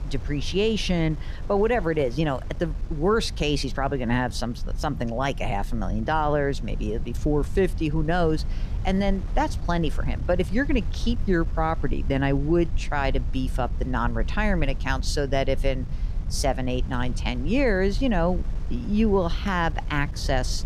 depreciation but whatever it is you know at the worst case he's probably going to have some something like a half a million dollars maybe it'll be 450 who knows and then that's plenty for him but if you're going to keep your property then I would try to beef up the non-retirement accounts so that if in seven, eight, nine, 10 years you know you will have access